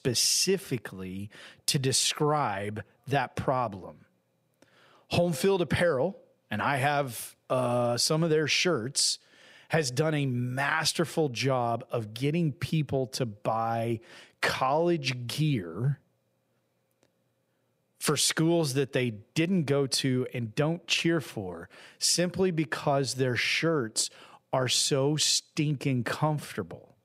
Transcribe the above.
to describe that problem. Home filled apparel. And I have uh, some of their shirts, has done a masterful job of getting people to buy college gear for schools that they didn't go to and don't cheer for simply because their shirts are so stinking comfortable.